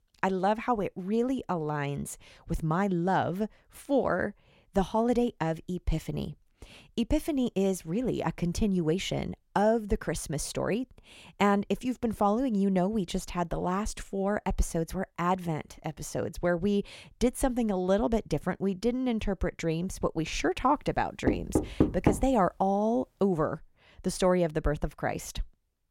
I love how it really aligns with my love for the holiday of Epiphany. Epiphany is really a continuation of the Christmas story. And if you've been following, you know we just had the last four episodes were Advent episodes where we did something a little bit different. We didn't interpret dreams, but we sure talked about dreams because they are all over the story of the birth of Christ.